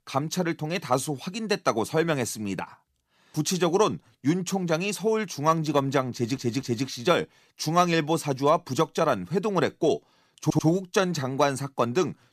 감찰을 통해 다수 확인됐다고 설명했습니다. 구체적으로는 윤 총장이 서울중앙지검장 재직 시절 중앙일보사주와 부적절한 회동을 했고 조국 전 장관 사건 등